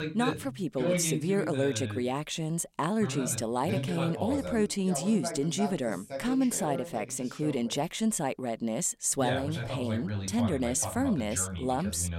Not for people with severe allergic reactions, allergies to lidocaine or the proteins used in Juvederm. Common side effects include injection site redness, swelling, pain, tenderness, firmness, lumps,